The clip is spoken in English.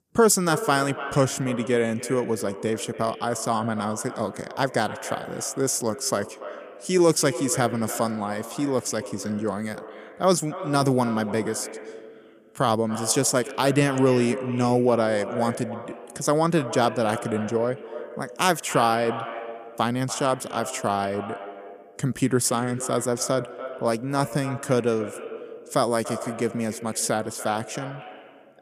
person that finally pushed me to get into it was like dave chappelle i saw him and i was like okay i've got to try this this looks like he looks like he's having a fun life he looks like he's enjoying it that was another one of my biggest problems. It's just like I didn't really know what I wanted to do cuz I wanted a job that I could enjoy. Like I've tried finance jobs, I've tried computer science as I've said, but like nothing could have felt like it could give me as much satisfaction